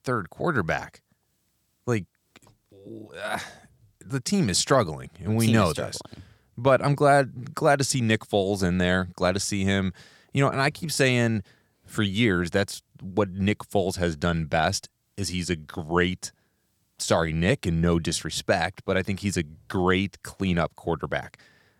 third quarterback like uh, the team is struggling and the we team know that but I'm glad, glad to see Nick Foles in there. Glad to see him, you know, and I keep saying for years, that's what Nick Foles has done best, is he's a great sorry, Nick, and no disrespect, but I think he's a great cleanup quarterback.